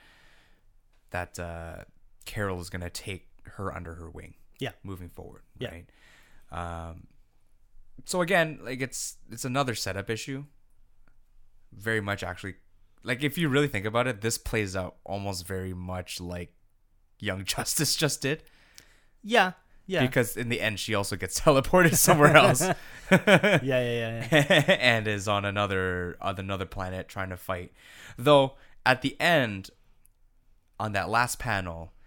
that uh Carol is going to take her under her wing. Yeah. Moving forward. Right. Yeah. Um so again, like it's it's another setup issue. Very much actually like if you really think about it, this plays out almost very much like Young Justice just did. Yeah. Yeah. Because in the end she also gets teleported somewhere else. yeah, yeah, yeah. yeah. and is on another on another planet trying to fight. Though at the end, on that last panel